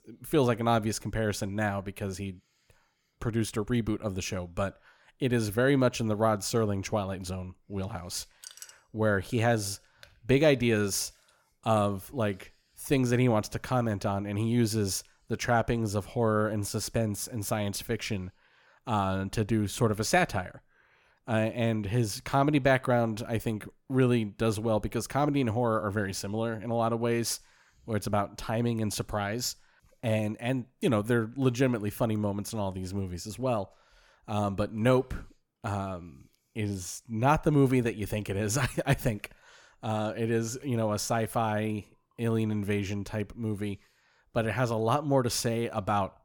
feels like an obvious comparison now because he produced a reboot of the show but it is very much in the rod serling twilight zone wheelhouse where he has big ideas of like things that he wants to comment on and he uses the trappings of horror and suspense and science fiction uh, to do sort of a satire uh, and his comedy background i think really does well because comedy and horror are very similar in a lot of ways where it's about timing and surprise and, and, you know, they're legitimately funny moments in all these movies as well. Um, but Nope um, is not the movie that you think it is, I, I think. Uh, it is, you know, a sci fi alien invasion type movie, but it has a lot more to say about